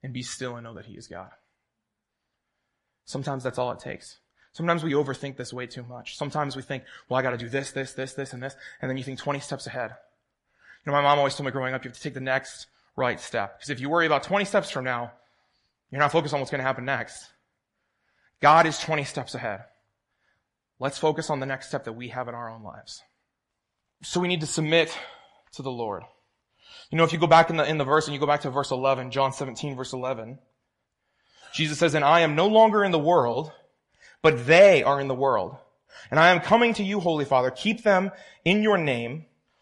and be still and know that he is God. Sometimes that's all it takes. Sometimes we overthink this way too much. Sometimes we think, well, I got to do this, this, this, this, and this. And then you think 20 steps ahead. You know, my mom always told me growing up, you have to take the next right step. Because if you worry about 20 steps from now, you're not focused on what's going to happen next. God is 20 steps ahead. Let's focus on the next step that we have in our own lives. So we need to submit to the Lord. You know, if you go back in the, in the verse and you go back to verse 11, John 17, verse 11, Jesus says, And I am no longer in the world, but they are in the world. And I am coming to you, Holy Father. Keep them in your name.